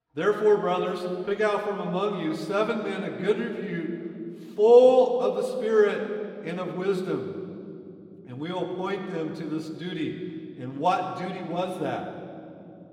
Therefore, brothers, pick out from among you seven men of good repute, full of the Spirit and of wisdom. And we will appoint them to this duty, and what duty was that?